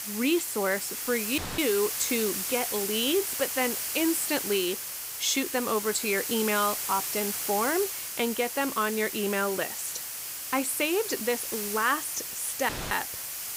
resource for you to get leads but then instantly shoot them over to your email opt-in form and get them on your email list i saved this last step